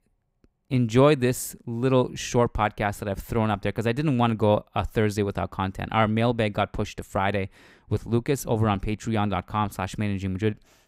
enjoy this little short podcast that i've thrown up there because i didn't want to go a thursday without content our mailbag got pushed to friday with lucas over on patreon.com slash managing madrid